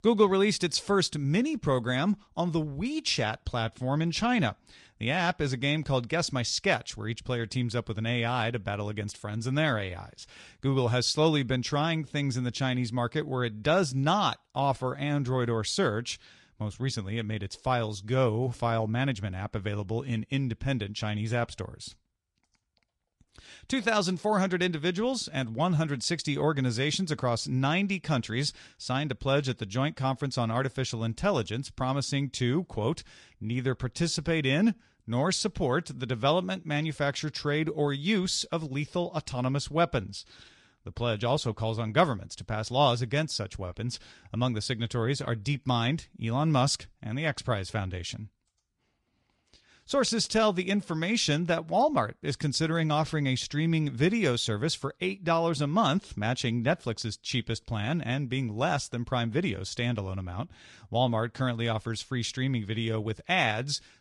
Google released its first mini program on the WeChat platform in China. The app is a game called Guess My Sketch where each player teams up with an AI to battle against friends and their AIs. Google has slowly been trying things in the Chinese market where it does not offer Android or search. Most recently, it made its Files Go file management app available in independent Chinese app stores. 2400 individuals and 160 organizations across 90 countries signed a pledge at the joint conference on artificial intelligence promising to quote neither participate in nor support the development manufacture trade or use of lethal autonomous weapons the pledge also calls on governments to pass laws against such weapons among the signatories are deepmind elon musk and the x foundation Sources tell the information that Walmart is considering offering a streaming video service for $8 a month, matching Netflix's cheapest plan and being less than Prime Video's standalone amount. Walmart currently offers free streaming video with ads